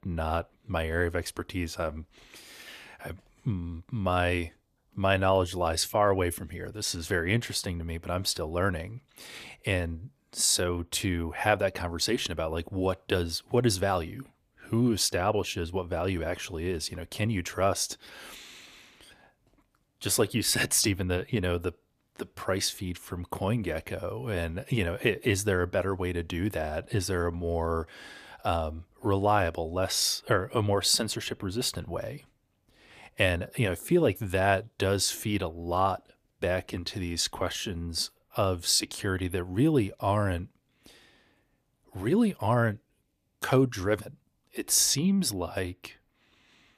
not my area of expertise. I'm, i my my knowledge lies far away from here. This is very interesting to me, but I'm still learning. And so to have that conversation about like what does what is value, who establishes what value actually is. You know, can you trust? Just like you said, Stephen, the you know the. The price feed from CoinGecko. And, you know, is there a better way to do that? Is there a more um, reliable, less, or a more censorship resistant way? And, you know, I feel like that does feed a lot back into these questions of security that really aren't, really aren't code driven. It seems like,